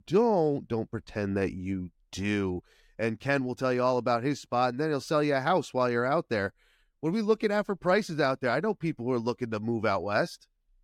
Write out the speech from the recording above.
don't don't pretend that you do and Ken will tell you all about his spot and then he'll sell you a house while you're out there. What are we looking at for prices out there? I know people who are looking to move out west.